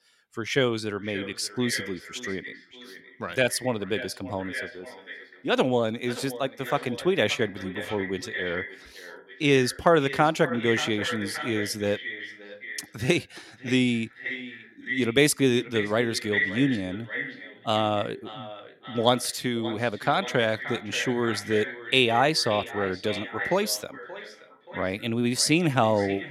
for shows that are made exclusively for streaming right that's one of the biggest components of this the other one is just like the fucking tweet i shared with you before we went to air is part of the contract negotiations is that they the you know basically the, the writers guild the union uh, wants to have a contract that ensures that ai software doesn't replace them right and we've seen how